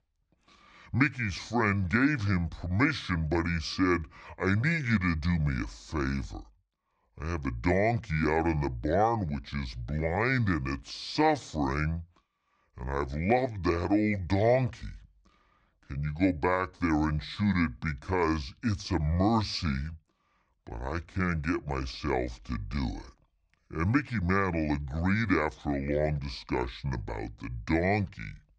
mickey's friend gave him permission but he said i need you to do me a favor i have a donkey out in the barn which is blind and it's suffering and i've loved that old donkey and you go back there and shoot it because it's a mercy, but I can't get myself to do it. And Mickey Mantle agreed after a long discussion about the donkey.